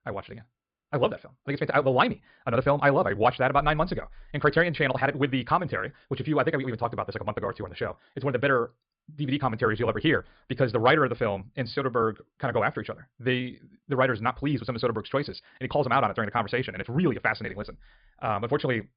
I watched it again. I love that film. I think it's fantastic. The Limey, another film I love. I watched that about nine months ago, and Criterion Channel had it with the commentary. Which, if you, I think I we even talked about this like a month ago or two on the show. It's one of the better DVD commentaries you'll ever hear. Because the writer of the film and Soderbergh kind of go after each other. They, the writer is not pleased with some of Soderbergh's choices, and he calls him out on it during the conversation, and it's really a fascinating listen. Um, unfortunately,